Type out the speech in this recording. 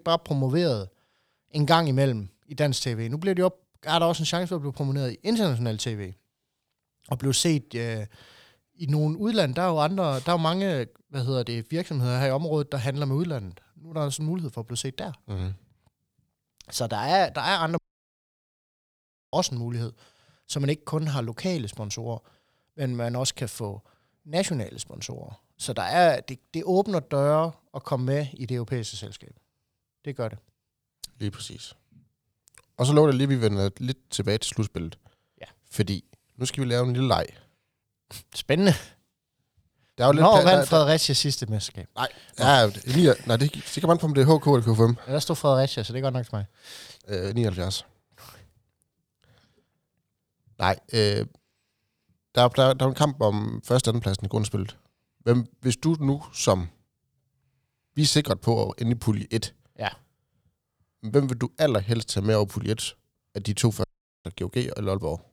bare promoveret en gang imellem i dansk tv. Nu bliver de jo, er der også en chance for at blive promoveret i international tv, og blive set... Øh, i nogle udland, der er jo andre, der er jo mange hvad hedder det, virksomheder her i området, der handler med udlandet. Nu er der altså en mulighed for at blive set der. Mm-hmm. Så der er, der er, andre også en mulighed, så man ikke kun har lokale sponsorer, men man også kan få nationale sponsorer. Så der er, det, det åbner døre at komme med i det europæiske selskab. Det gør det. Lige præcis. Og så lå jeg lige, at vi vender lidt tilbage til slutspillet. Ja. Fordi nu skal vi lave en lille leg. Spændende. Der er jo Når p- vandt Fredericia sidste mæsskab? Nej, ja, det, oh. nej det, det kan man få, om det er HK eller KFM. Ja, der stod Fredericia, så det er godt nok til mig. 79. Nej, øh, der, der, der er en kamp om første og pladsen i grundspillet. Hvem, hvis du nu som... Vi er sikret på at ende i pulje 1. Ja. Hvem vil du allerhelst tage med over pulje 1 af de to første? Altså GOG eller Aalborg?